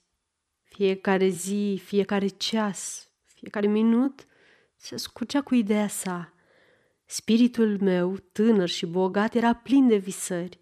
Fiecare zi, fiecare ceas, fiecare minut se scucea cu ideea sa. Spiritul meu, tânăr și bogat, era plin de visări.